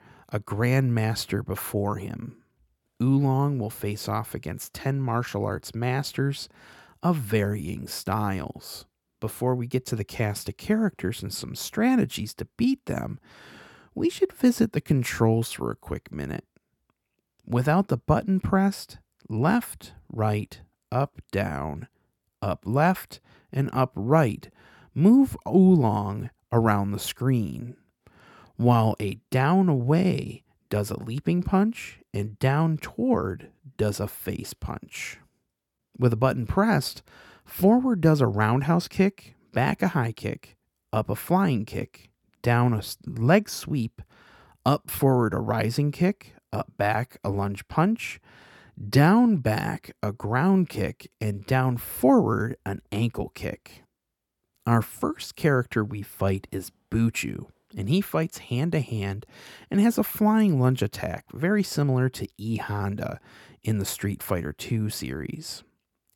a grandmaster before him. Oolong will face off against ten martial arts masters of varying styles. Before we get to the cast of characters and some strategies to beat them, we should visit the controls for a quick minute. Without the button pressed, left, right, up, down, up, left, and up, right move oolong around the screen. While a down away does a leaping punch and down toward does a face punch. With a button pressed, forward does a roundhouse kick, back a high kick, up a flying kick, down a leg sweep, up forward a rising kick. Up back a lunge punch, down back a ground kick, and down forward an ankle kick. Our first character we fight is Buchu, and he fights hand to hand and has a flying lunge attack, very similar to E Honda in the Street Fighter II series.